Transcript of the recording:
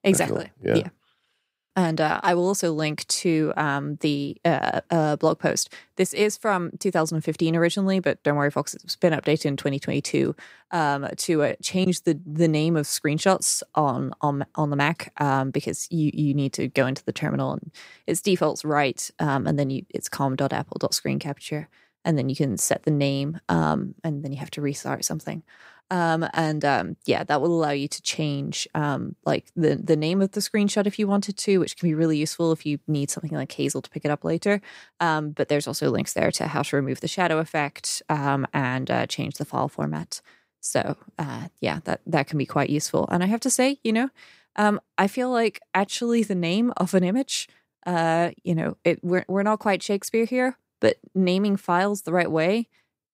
Exactly. Yeah. yeah. And uh, I will also link to um, the uh, uh, blog post. This is from 2015 originally, but don't worry, Fox, it's been updated in 2022 um, to uh, change the the name of screenshots on on on the Mac um, because you, you need to go into the terminal and it's defaults right, um, and then you it's com dot capture and then you can set the name um, and then you have to restart something um and um yeah that will allow you to change um like the the name of the screenshot if you wanted to which can be really useful if you need something like hazel to pick it up later um but there's also links there to how to remove the shadow effect um and uh, change the file format so uh yeah that that can be quite useful and i have to say you know um i feel like actually the name of an image uh you know it we're, we're not quite shakespeare here but naming files the right way